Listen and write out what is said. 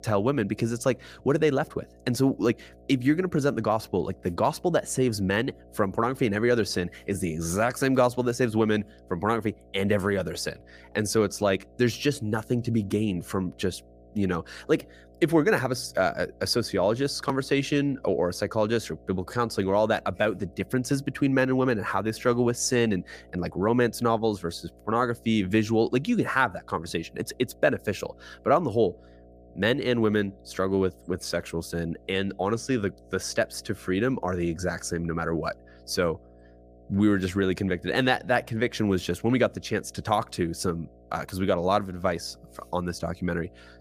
tell women because it's like what are they left with and so like if you're going to present the gospel like the gospel that saves men from pornography and every other sin is the exact same gospel that saves women from pornography and every other sin and so it's like there's just nothing to be gained from just you know like if we're going to have a, uh, a sociologist conversation, or a psychologist, or biblical counseling, or all that about the differences between men and women and how they struggle with sin and and like romance novels versus pornography, visual like you can have that conversation. It's it's beneficial. But on the whole, men and women struggle with with sexual sin, and honestly, the the steps to freedom are the exact same no matter what. So we were just really convicted, and that that conviction was just when we got the chance to talk to some because uh, we got a lot of advice on this documentary